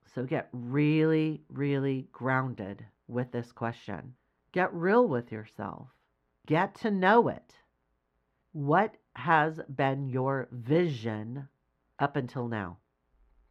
So get really, really grounded with this question. Get real with yourself. Get to know it. What has been your vision up until now?